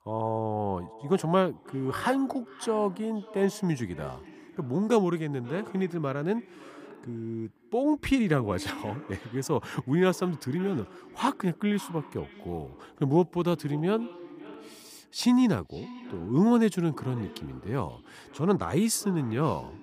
어, 이건 정말 그 한국적인 댄스 뮤직이다 뭔가 모르겠는데 흔히들 말하는 그, 뽕필이라고 하죠. 예, 그래서, 우리나라 사람들 들으면확 그냥 끌릴 수밖에 없고, 무엇보다 들으면 신이 나고, 또 응원해주는 그런 느낌인데요. 저는 나이스는요,